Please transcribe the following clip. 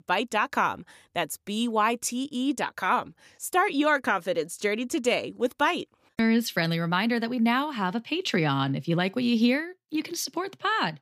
bite.com. That's Byte.com. That's B Y T E dot com. Start your confidence journey today with Byte friendly reminder that we now have a Patreon. If you like what you hear, you can support the pod.